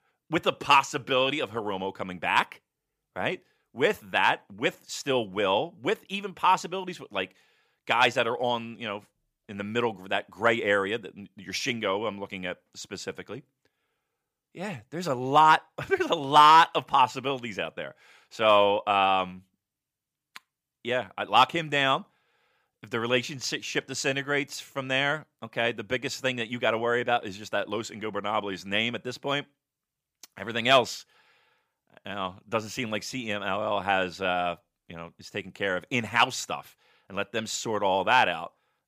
with the possibility of Hiromu coming back right with that with still will with even possibilities with like guys that are on you know in the middle of that gray area that your shingo i'm looking at specifically yeah, there's a lot. There's a lot of possibilities out there. So, um, yeah, I'd lock him down. If the relationship disintegrates from there, okay. The biggest thing that you got to worry about is just that Los Ingobernables name at this point. Everything else, you know, doesn't seem like CML has uh, you know is taking care of in house stuff and let them sort all that out.